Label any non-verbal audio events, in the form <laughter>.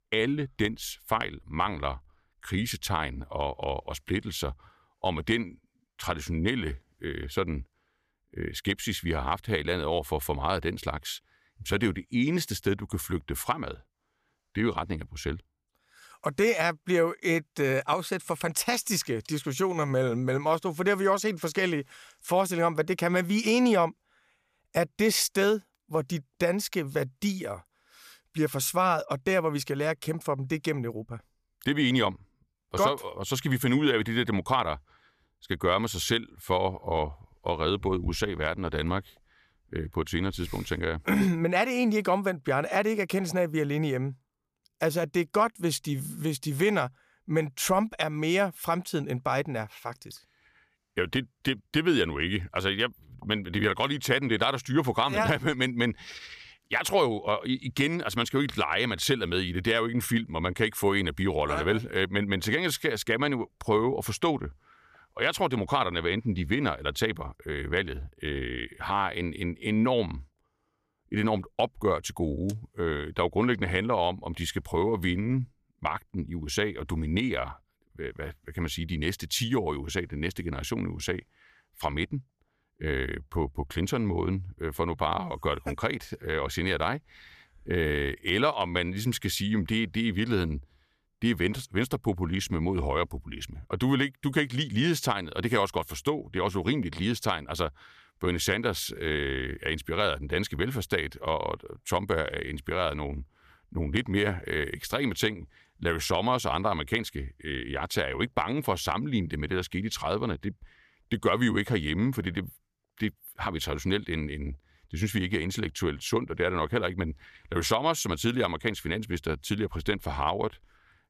alle dens fejl, mangler, krisetegn og, og, og splittelser, og med den traditionelle øh, sådan øh, skepsis, vi har haft her i landet over for, for meget af den slags, så er det jo det eneste sted, du kan flygte fremad. Det er jo i retning af Bruxelles. Og det er bliver jo et øh, afsæt for fantastiske diskussioner mellem, mellem os to. For det har vi jo også helt forskellige forestillinger om, hvad det kan Men vi er enige om, at det sted, hvor de danske værdier bliver forsvaret, og der, hvor vi skal lære at kæmpe for dem, det er gennem Europa. Det er vi enige om. Og, Godt. Så, og så skal vi finde ud af, hvad de der demokrater skal gøre med sig selv for at, at redde både USA, verden og Danmark øh, på et senere tidspunkt, tænker jeg. <coughs> Men er det egentlig ikke omvendt, Bjørn? Er det ikke erkendelsen af, at vi er alene hjemme? Altså, at det er godt, hvis de, hvis de vinder, men Trump er mere fremtiden, end Biden er faktisk. Jo, ja, det, det, det ved jeg nu ikke. Altså, jeg, men, det vil jeg da godt lige tage den, det er der der styrer programmet. Ja. Ja, men, men jeg tror jo at igen, altså man skal jo ikke lege, at man selv er med i det. Det er jo ikke en film, og man kan ikke få en af birollerne, ja, ja. vel? Men, men til gengæld skal, skal man jo prøve at forstå det. Og jeg tror, at demokraterne, hvad enten de vinder eller taber øh, valget, øh, har en, en enorm et enormt opgør til gode, der jo grundlæggende handler om, om de skal prøve at vinde magten i USA og dominere, hvad, hvad, hvad kan man sige, de næste 10 år i USA, den næste generation i USA, fra midten, øh, på, på Clinton-måden, øh, for nu bare at gøre det konkret, øh, og signere dig, øh, eller om man ligesom skal sige, at det, det er i virkeligheden, det er venstre, venstrepopulisme mod højrepopulisme, og du, vil ikke, du kan ikke lide lidestegnet, og det kan jeg også godt forstå, det er også urimeligt lidestegn, altså, Bernie Sanders øh, er inspireret af den danske velfærdsstat, og, og Trump er inspireret af nogle, nogle lidt mere øh, ekstreme ting. Larry Summers og andre amerikanske øh, jeg tager, er jo ikke bange for at sammenligne det med det, der skete i 30'erne. Det, det gør vi jo ikke herhjemme, for det, det har vi traditionelt en, en, det synes vi ikke er intellektuelt sundt, og det er det nok heller ikke, men Larry Summers, som er tidligere amerikansk finansminister, tidligere præsident for Harvard,